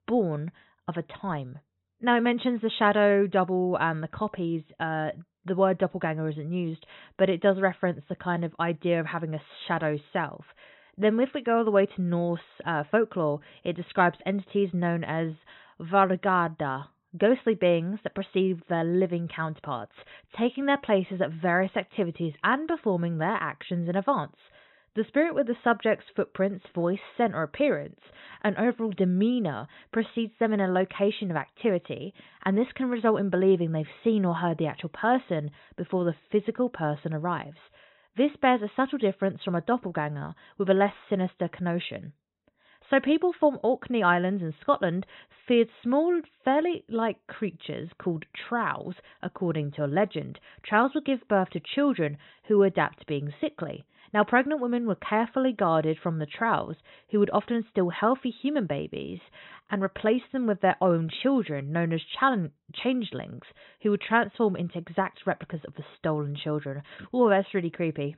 born of a time. Now it mentions the shadow double and the copies. Uh, the word doppelganger isn't used, but it does reference the kind of idea of having a shadow self. Then, if we go all the way to Norse uh, folklore, it describes entities known as Vargada, ghostly beings that precede their living counterparts, taking their places at various activities and performing their actions in advance. The spirit with the subject's footprints, voice, scent, or appearance, and overall demeanour precedes them in a location of activity, and this can result in believing they've seen or heard the actual person before the physical person arrives this bears a subtle difference from a doppelganger with a less sinister connotation so people from Orkney Islands in Scotland feared small, fairly like creatures called trowels according to a legend. Trowels would give birth to children who would adapt to being sickly. Now pregnant women were carefully guarded from the trowels who would often steal healthy human babies and replace them with their own children, known as chal- changelings who would transform into exact replicas of the stolen children. Oh, that's really creepy.